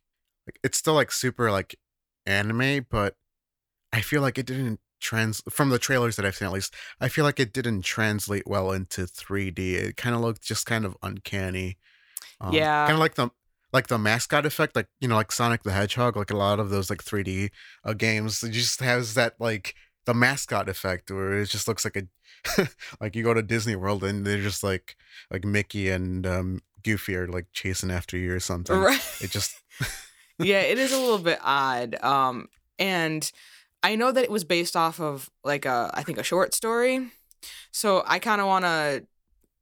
it's still like super like anime but i feel like it didn't trans from the trailers that i've seen at least i feel like it didn't translate well into 3d it kind of looked just kind of uncanny um, yeah kind of like the like the mascot effect like you know like sonic the hedgehog like a lot of those like 3d uh, games it just has that like the mascot effect where it just looks like a like you go to disney world and they're just like like mickey and um goofy are like chasing after you or something right. it just yeah it is a little bit odd um and i know that it was based off of like a i think a short story so i kind of want to